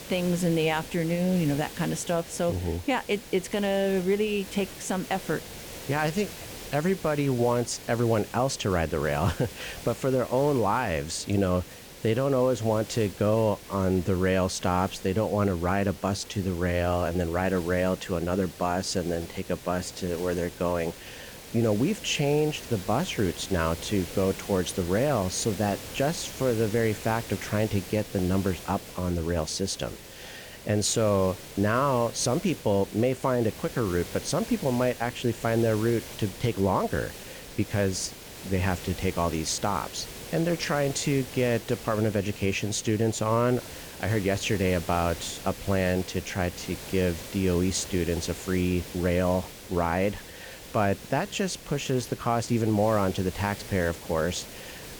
things in the afternoon you know that kind of stuff so mm-hmm. yeah it, it's gonna really take some effort yeah i think everybody wants everyone else to ride the rail but for their own lives you know they don't always want to go on the rail stops. They don't want to ride a bus to the rail and then ride a rail to another bus and then take a bus to where they're going. You know, we've changed the bus routes now to go towards the rail so that just for the very fact of trying to get the numbers up on the rail system. And so, now some people may find a quicker route, but some people might actually find their route to take longer because they have to take all these stops and they're trying to get department of education students on i heard yesterday about a plan to try to give doe students a free rail ride but that just pushes the cost even more onto the taxpayer of course